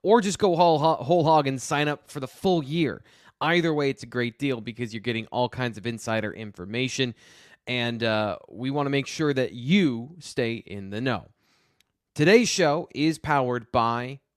or just go whole hog and sign up for the full year either way it's a great deal because you're getting all kinds of insider information and uh, we want to make sure that you stay in the know today's show is powered by